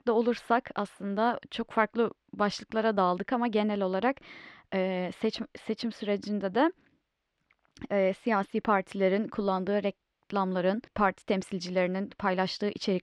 da olursak aslında çok farklı başlıklara daldık ama genel olarak e, seçim seçim sürecinde de e, siyasi partilerin kullandığı reklamların, parti temsilcilerinin paylaştığı